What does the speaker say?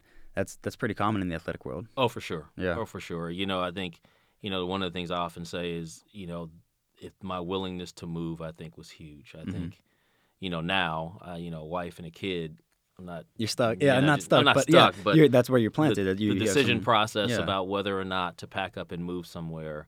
That's that's pretty common in the athletic world. Oh, for sure. Yeah. Oh, for sure. You know, I think you know one of the things I often say is you know. If my willingness to move, I think, was huge. I mm-hmm. think, you know, now, uh, you know, wife and a kid, I'm not. You're stuck. Again, yeah, I'm not stuck. Just, I'm not but stuck, yeah, but you're, that's where you're planted. The, the, the you decision some, process yeah. about whether or not to pack up and move somewhere,